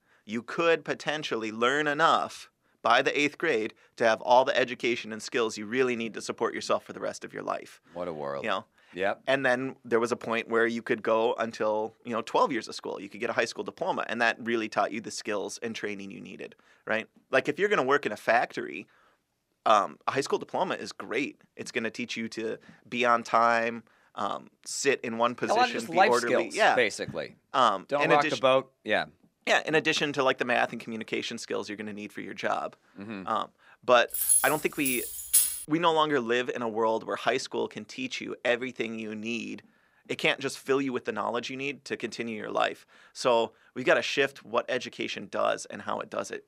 You could potentially learn enough by the eighth grade to have all the education and skills you really need to support yourself for the rest of your life. What a world! You know? Yeah. And then there was a point where you could go until you know twelve years of school. You could get a high school diploma, and that really taught you the skills and training you needed, right? Like if you're going to work in a factory, um, a high school diploma is great. It's going to teach you to be on time, um, sit in one position, no, just be life orderly. Skills, yeah, basically. Um, Don't rock the addition- boat. Yeah. Yeah, in addition to like the math and communication skills you're going to need for your job. Mm-hmm. Um, but I don't think we, we no longer live in a world where high school can teach you everything you need. It can't just fill you with the knowledge you need to continue your life. So we've got to shift what education does and how it does it.